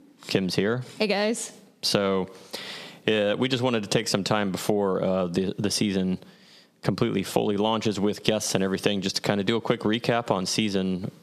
Kim's here. Hey, guys. So uh, we just wanted to take some time before uh, the, the season completely fully launches with guests and everything, just to kind of do a quick recap on season